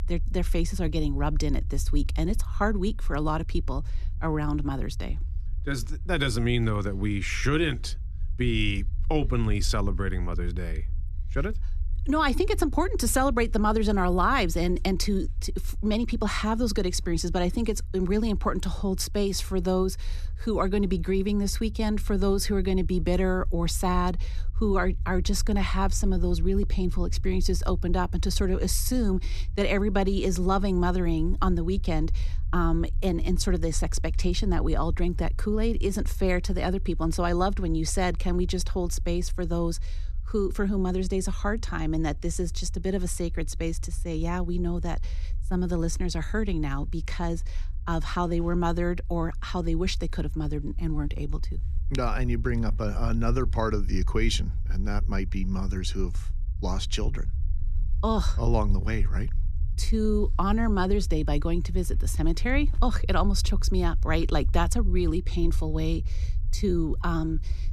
their faces are getting rubbed in it this week and it's a hard week for a lot of people around mother's day does th- that doesn't mean, though, that we shouldn't be openly celebrating Mother's Day. Should it? no i think it's important to celebrate the mothers in our lives and, and to, to many people have those good experiences but i think it's really important to hold space for those who are going to be grieving this weekend for those who are going to be bitter or sad who are are just going to have some of those really painful experiences opened up and to sort of assume that everybody is loving mothering on the weekend um, and, and sort of this expectation that we all drink that kool-aid isn't fair to the other people and so i loved when you said can we just hold space for those who, for whom Mother's Day is a hard time and that this is just a bit of a sacred space to say, yeah, we know that some of the listeners are hurting now because of how they were mothered or how they wish they could have mothered and weren't able to. Uh, and you bring up a, another part of the equation, and that might be mothers who have lost children Ugh, along the way, right? To honor Mother's Day by going to visit the cemetery, oh, it almost chokes me up, right? Like that's a really painful way to... Um,